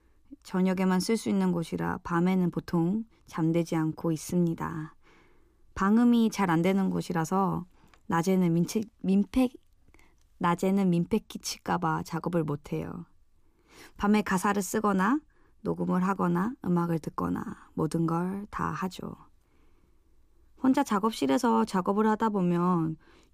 저녁에만 쓸수 있는 곳이라 밤에는 보통 잠대지 않고 있습니다. 방음이 잘 안되는 곳이라서 낮에는 민체, 민폐 낮에는 민폐끼칠까 봐 작업을 못해요. 밤에 가사를 쓰거나 녹음을 하거나 음악을 듣거나 모든 걸다 하죠. 혼자 작업실에서 작업을 하다 보면